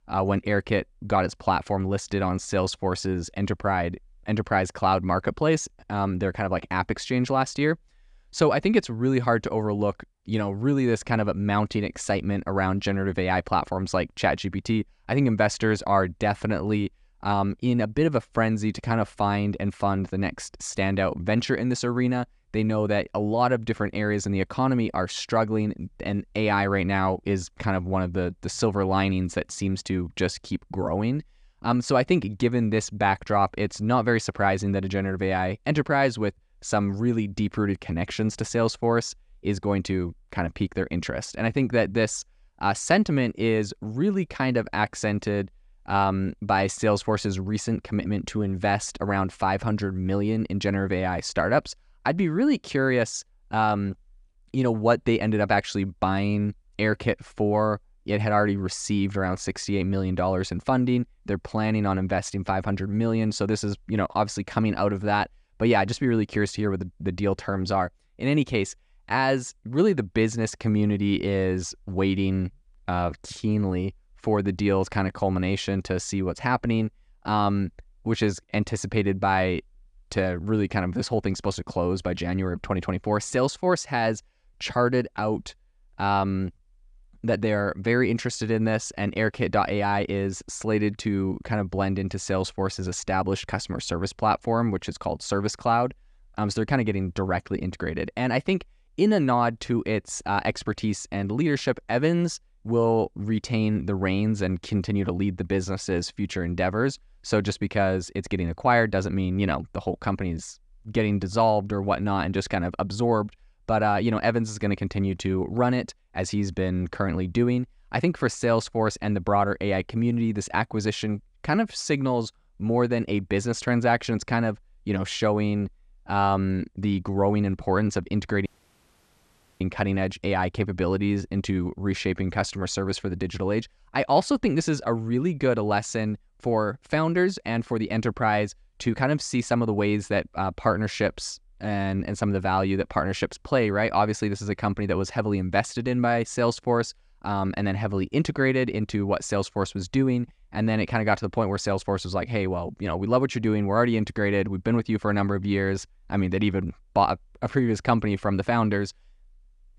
uh, when Airkit got its platform listed on Salesforce's enterprise enterprise cloud marketplace, um, their kind of like app exchange last year. So I think it's really hard to overlook, you know, really this kind of a mounting excitement around generative AI platforms like ChatGPT. I think investors are definitely. Um, in a bit of a frenzy to kind of find and fund the next standout venture in this arena, they know that a lot of different areas in the economy are struggling, and AI right now is kind of one of the the silver linings that seems to just keep growing. Um, so I think given this backdrop, it's not very surprising that a generative AI enterprise with some really deep rooted connections to Salesforce is going to kind of pique their interest, and I think that this uh, sentiment is really kind of accented. Um, by Salesforce's recent commitment to invest around 500 million in generative AI startups, I'd be really curious, um, you know, what they ended up actually buying Airkit for. It had already received around 68 million dollars in funding. They're planning on investing 500 million, so this is, you know, obviously coming out of that. But yeah, I'd just be really curious to hear what the, the deal terms are. In any case, as really the business community is waiting uh, keenly. For the deal's kind of culmination to see what's happening, um, which is anticipated by to really kind of this whole thing's supposed to close by January of 2024. Salesforce has charted out um, that they're very interested in this, and airkit.ai is slated to kind of blend into Salesforce's established customer service platform, which is called Service Cloud. Um, so they're kind of getting directly integrated. And I think, in a nod to its uh, expertise and leadership, Evans will retain the reins and continue to lead the business's future endeavors so just because it's getting acquired doesn't mean you know the whole company's getting dissolved or whatnot and just kind of absorbed but uh you know evans is gonna continue to run it as he's been currently doing i think for salesforce and the broader ai community this acquisition kind of signals more than a business transaction it's kind of you know showing um, the growing importance of integrating cutting edge AI capabilities into reshaping customer service for the digital age. I also think this is a really good lesson for founders and for the enterprise to kind of see some of the ways that uh, partnerships and, and some of the value that partnerships play, right? Obviously, this is a company that was heavily invested in by Salesforce. Um, and then heavily integrated into what Salesforce was doing. And then it kind of got to the point where Salesforce was like, hey, well, you know, we love what you're doing. We're already integrated. We've been with you for a number of years. I mean, they'd even bought a, a previous company from the founders.